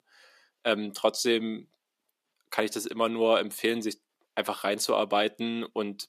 trotzdem kann ich das immer nur empfehlen, sich einfach reinzuarbeiten und